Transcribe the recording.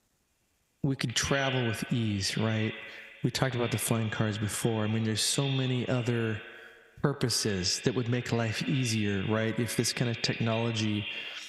We could travel with ease, right? We talked about the flying cars before. I mean, there's so many other purposes that would make life easier, right? If this kind of technology